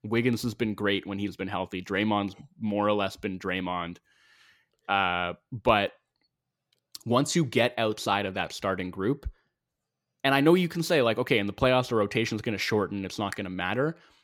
Wiggins has been great when he's been healthy. Draymond's more or less been Draymond. Uh, but once you get outside of that starting group. And I know you can say like, okay, in the playoffs the rotation is going to shorten; it's not going to matter.